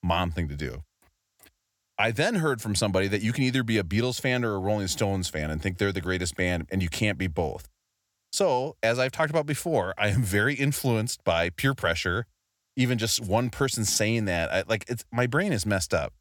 mom thing to do i then heard from somebody that you can either be a beatles fan or a rolling stones fan and think they're the greatest band and you can't be both so as i've talked about before i am very influenced by peer pressure even just one person saying that I, like it's my brain is messed up